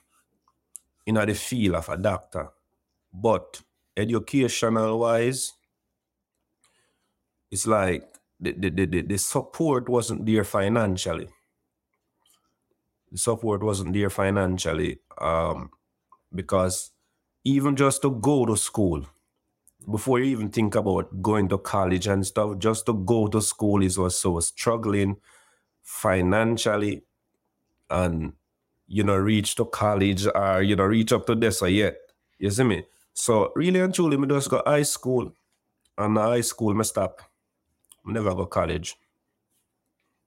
you know, the feel of a doctor. But educational-wise, it's like, the, the, the, the support wasn't there financially. The support wasn't there financially. Um, because even just to go to school, before you even think about going to college and stuff, just to go to school is also struggling financially and you know reach to college or you know reach up to this or yet. You see me? So really and truly me just go high school and high school must stop. Never go to college.